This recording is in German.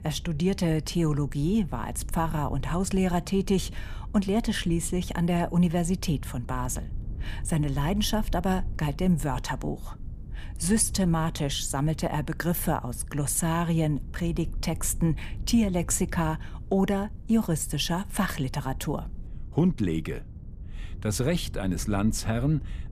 Er studierte Theologie, war als Pfarrer und Hauslehrer tätig und lehrte schließlich an der Universität von Basel. Seine Leidenschaft aber galt dem Wörterbuch. Systematisch sammelte er Begriffe aus Glossarien, Predigttexten, Tierlexika oder juristischer Fachliteratur. Hundlege. Das Recht eines Landsherrn,